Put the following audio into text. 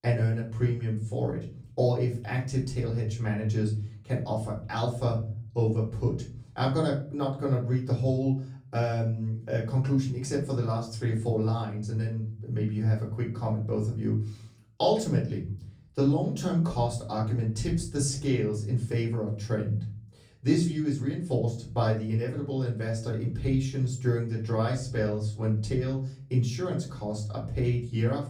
and earn a premium for it, or if active tail hedge managers can offer alpha over put. I'm gonna not going to read the whole. Um, a conclusion, except for the last three or four lines, and then maybe you have a quick comment, both of you. Ultimately, the long term cost argument tips the scales in favor of trend. This view is reinforced by the inevitable investor impatience during the dry spells when tail insurance costs are paid year